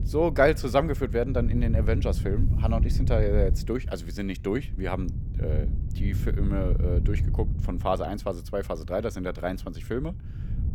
so geil zusammengeführt werden, dann in den Avengers-Filmen. Hanna und ich sind da jetzt durch. Also, wir sind nicht durch. Wir haben äh, die Filme äh, durchgeguckt von Phase 1, Phase 2, Phase 3. Das sind ja 23 Filme.